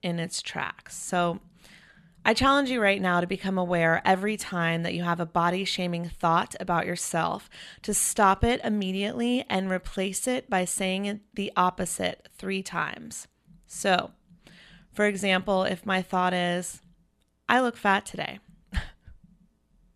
in its tracks. So I challenge you right now to become aware every time that you have a body shaming thought about yourself, to stop it immediately and replace it by saying the opposite three times. So, for example, if my thought is, I look fat today.